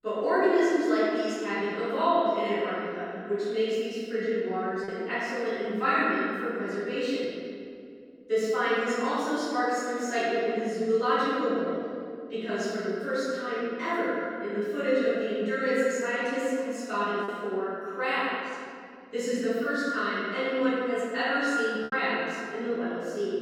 But organisms like these haven't evolved in Antarctica, which makes these frigid waters an excellent environment for preservation. This find has also sparked some excitement in the zoological world, because for the first time ever in the footage of the Endurance, scientists have spotted four crabs. This is the first time anyone has ever seen crabs in the Weddell Sea.